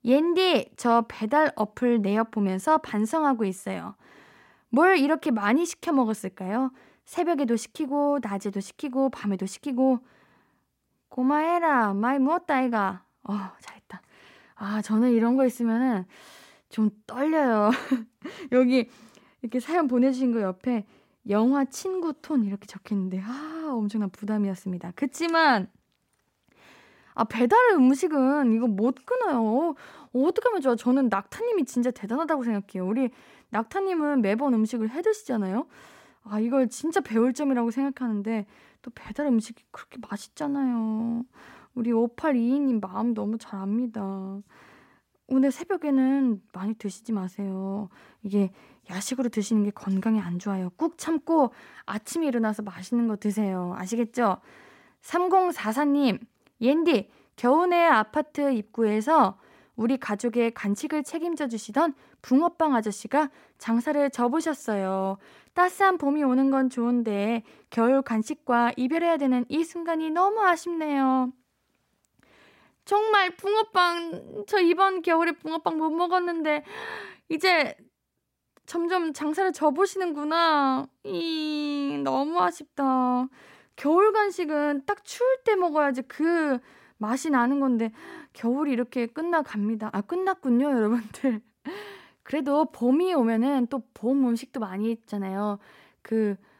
얜디, 저 배달 어플 내역 보면서 반성하고 있어요. 뭘 이렇게 많이 시켜 먹었을까요? 새벽에도 시키고, 낮에도 시키고, 밤에도 시키고. 고마해라, 마이 무엇다이가. 어, 잘했다. 아, 저는 이런 거 있으면 좀 떨려요. 여기 이렇게 사연 보내주신 거 옆에. 영화 친구 톤 이렇게 적있는데아 엄청난 부담이었습니다. 그렇지만 아 배달 음식은 이거 못 끊어요. 어떻게 하면 좋아? 저는 낙타님이 진짜 대단하다고 생각해요. 우리 낙타님은 매번 음식을 해 드시잖아요. 아 이걸 진짜 배울 점이라고 생각하는데 또 배달 음식이 그렇게 맛있잖아요. 우리 오팔이인님 마음 너무 잘 압니다. 오늘 새벽에는 많이 드시지 마세요. 이게 야식으로 드시는 게 건강에 안 좋아요. 꾹 참고 아침에 일어나서 맛있는 거 드세요. 아시겠죠? 3044님, 옌디 겨울내 아파트 입구에서 우리 가족의 간식을 책임져 주시던 붕어빵 아저씨가 장사를 접으셨어요. 따스한 봄이 오는 건 좋은데 겨울 간식과 이별해야 되는 이 순간이 너무 아쉽네요. 정말 붕어빵 저 이번 겨울에 붕어빵 못 먹었는데 이제 점점 장사를 접으시는구나. 너무 아쉽다. 겨울 간식은 딱 추울 때 먹어야지 그 맛이 나는 건데 겨울이 이렇게 끝나갑니다. 아 끝났군요, 여러분들. 그래도 봄이 오면은 또봄 음식도 많이 있잖아요. 그